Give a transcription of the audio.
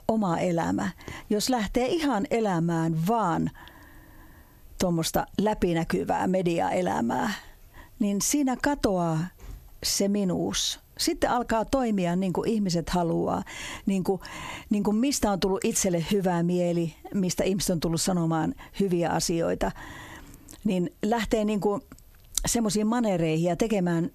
oma elämä. Jos lähtee ihan elämään, vaan tuommoista läpinäkyvää mediaelämää, niin siinä katoaa se minuus. Sitten alkaa toimia niin kuin ihmiset haluaa, niin kuin, niin kuin mistä on tullut itselle hyvä mieli mistä ihmiset on tullut sanomaan hyviä asioita, niin lähtee niin semmoisiin manereihin ja tekemään